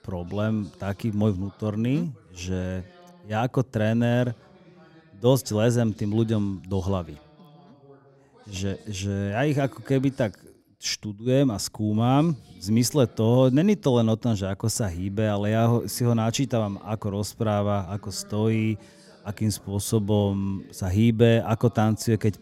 problém taký môj vnútorný, mm. že ja ako tréner dosť lezem tým ľuďom do hlavy. Mm-hmm. Že, že ja ich ako keby tak študujem a skúmam v zmysle toho, není to len o tom, že ako sa hýbe, ale ja ho, si ho načítavam, ako rozpráva, ako stojí, akým spôsobom sa hýbe, ako tancuje, keď